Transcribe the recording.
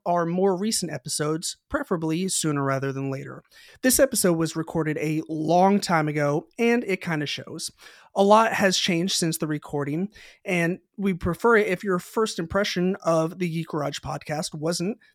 our more recent episodes, preferably sooner rather than later. This episode was recorded a long time ago, and it kind of shows. A lot has changed since the recording, and we prefer it if your first impression of the Geek Garage podcast wasn't